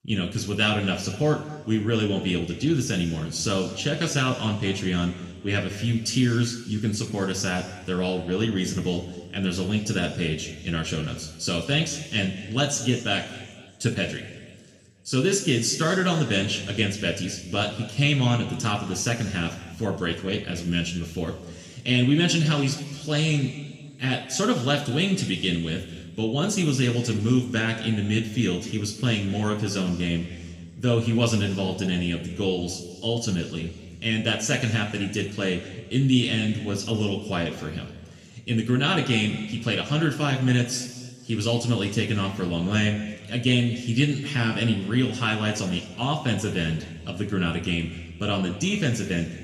You know, because without enough support, we really won't be able to do this anymore. So check us out on Patreon. We have a few tiers you can support us at. They're all really reasonable. And there's a link to that page in our show notes. So thanks. And let's get back to Pedri. So this kid started on the bench against Betis, but he came on at the top of the second half for Braithwaite, as we mentioned before. And we mentioned how he's playing at sort of left wing to begin with but once he was able to move back into midfield he was playing more of his own game though he wasn't involved in any of the goals ultimately and that second half that he did play in the end was a little quiet for him in the Granada game he played 105 minutes he was ultimately taken off for long lay again he didn't have any real highlights on the offensive end of the Granada game but on the defensive end